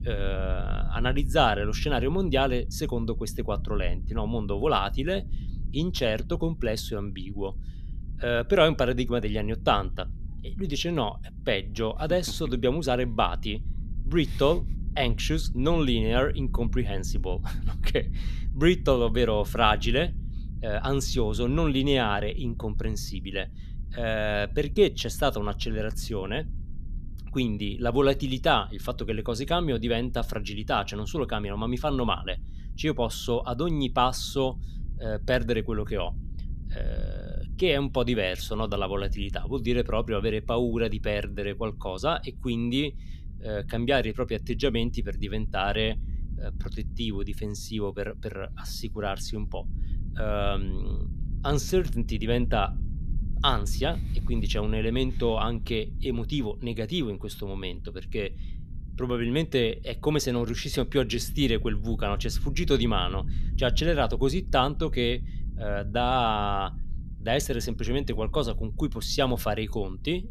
eh, analizzare lo scenario mondiale secondo queste quattro lenti: un no? mondo volatile, incerto, complesso e ambiguo. Eh, però è un paradigma degli anni Ottanta. e lui dice: No, è peggio, adesso dobbiamo usare Bati, Brittle. Anxious, non linear, incomprehensible. Okay. Brittle, ovvero fragile, eh, ansioso, non lineare, incomprensibile, eh, perché c'è stata un'accelerazione, quindi la volatilità, il fatto che le cose cambiano diventa fragilità, cioè non solo cambiano, ma mi fanno male. Cioè io posso ad ogni passo eh, perdere quello che ho, eh, che è un po' diverso no, dalla volatilità. Vuol dire proprio avere paura di perdere qualcosa e quindi... Eh, cambiare i propri atteggiamenti per diventare eh, protettivo, difensivo per, per assicurarsi un po'. Um, uncertainty diventa ansia, e quindi c'è un elemento anche emotivo negativo in questo momento perché probabilmente è come se non riuscissimo più a gestire quel bucano. Ci è sfuggito di mano, ci cioè ha accelerato così tanto che, eh, da, da essere semplicemente qualcosa con cui possiamo fare i conti,